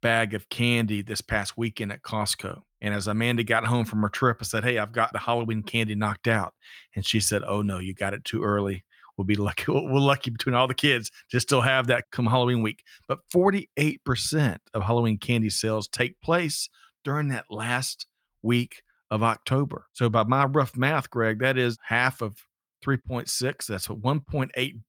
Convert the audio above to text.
bag of candy this past weekend at Costco and as amanda got home from her trip i said hey i've got the halloween candy knocked out and she said oh no you got it too early we'll be lucky we'll lucky between all the kids to still have that come halloween week but 48% of halloween candy sales take place during that last week of october so by my rough math greg that is half of 3.6 that's